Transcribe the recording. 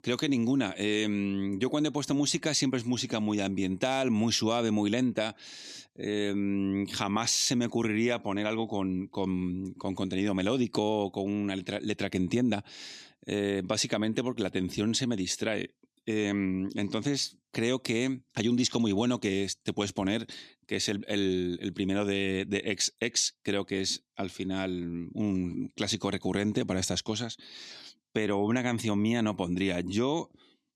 Creo que ninguna. Eh, yo cuando he puesto música siempre es música muy ambiental, muy suave, muy lenta. Eh, jamás se me ocurriría poner algo con, con, con contenido melódico o con una letra, letra que entienda. Eh, básicamente porque la atención se me distrae eh, entonces creo que hay un disco muy bueno que es, te puedes poner que es el, el, el primero de, de XX creo que es al final un clásico recurrente para estas cosas pero una canción mía no pondría yo